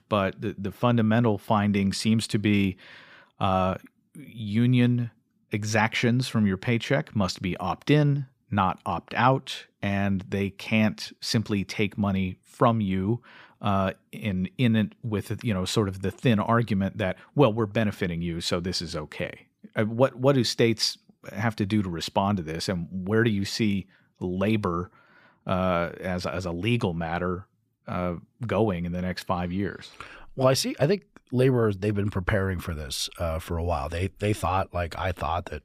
but the, the fundamental finding seems to be uh, union exactions from your paycheck must be opt in, not opt out. And they can't simply take money from you uh, in in it with you know sort of the thin argument that well we're benefiting you so this is okay. What what do states have to do to respond to this, and where do you see labor uh, as as a legal matter uh, going in the next five years? Well, I see. I think laborers they've been preparing for this uh, for a while they they thought like i thought that